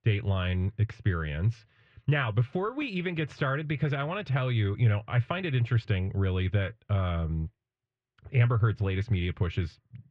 Dateline experience. Now, before we even get started, because I want to tell you, you know, I find it interesting really that um, Amber Heard's latest media push is